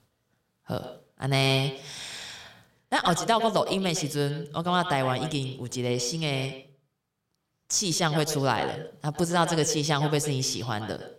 呵。啊内，但我知道个抖音的时阵，我感觉台湾已经有几类新的气象会出来了。他不知道这个气象会不会是你喜欢的